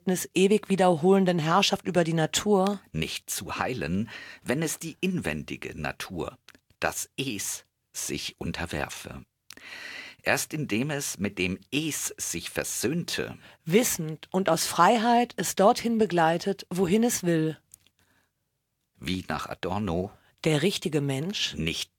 ewig wiederholenden Herrschaft über die Natur nicht zu heilen, wenn es die inwendige Natur, das Es, sich unterwerfe. Erst indem es mit dem Es sich versöhnte. Wissend und aus Freiheit es dorthin begleitet, wohin es will. Wie nach Adorno. Der richtige Mensch nicht